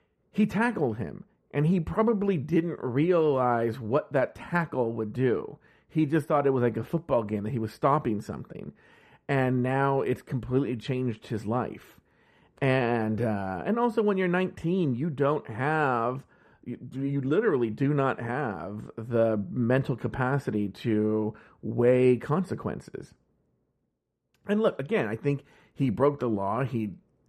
He tackled him, and he probably didn't realize what that tackle would do. He just thought it was like a football game that he was stopping something, and now it's completely changed his life. and uh, And also, when you're 19, you don't have you, you literally do not have the mental capacity to weigh consequences. And look again, I think he broke the law. He